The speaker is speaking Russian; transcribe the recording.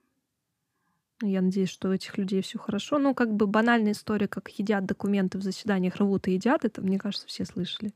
Я надеюсь, что у этих людей все хорошо. Ну, как бы банальная история, как едят документы в заседаниях, рвут и едят, это, мне кажется, все слышали.